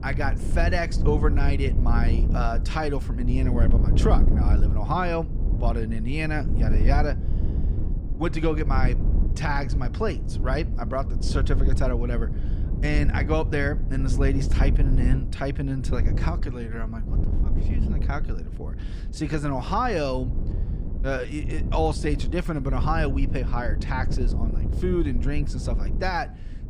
I got FedEx overnight at my uh, title from Indiana where I bought my truck. Now, I live in Ohio, bought it in Indiana, yada, yada. Went to go get my tags and my plates, right? I brought the certificate, title, whatever. And I go up there, and this lady's typing it in, typing it into like a calculator. I'm like, what the fuck is she using a calculator for? See, because in Ohio... Uh, it, it, all states are different, but Ohio, we pay higher taxes on like food and drinks and stuff like that.